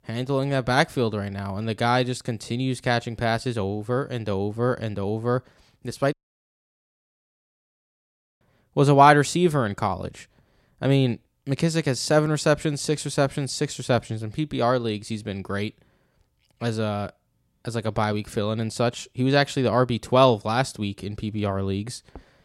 Handling that backfield right now, and the guy just continues catching passes over and over and over, despite was a wide receiver in college. I mean, McKissick has seven receptions, six receptions, six receptions. In PPR leagues, he's been great as a as like a bi week fill in and such. He was actually the RB twelve last week in PPR leagues.